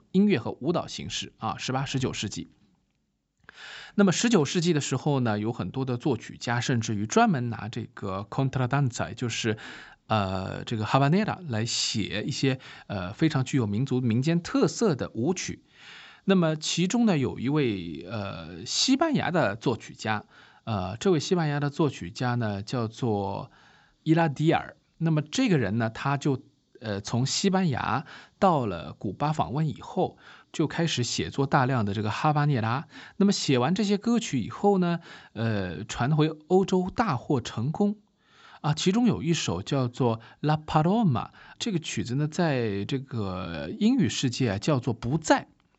音乐和舞蹈形式啊，十八、十九世纪。那么十九世纪的时候呢，有很多的作曲家，甚至于专门拿这个 contradanza，就是。呃，这个哈巴内拉来写一些呃非常具有民族民间特色的舞曲。那么其中呢，有一位呃西班牙的作曲家，呃，这位西班牙的作曲家呢叫做伊拉迪尔。那么这个人呢，他就呃从西班牙到了古巴访问以后，就开始写作大量的这个哈巴内拉。那么写完这些歌曲以后呢，呃，传回欧洲大获成功。啊，其中有一首叫做《La Paloma》，这个曲子呢，在这个英语世界啊，叫做“不在